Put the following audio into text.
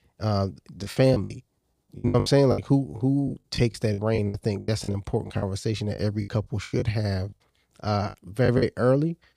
uh, the family? you know what i'm saying like who who takes that reign? i think that's an important conversation that every couple should have uh very very early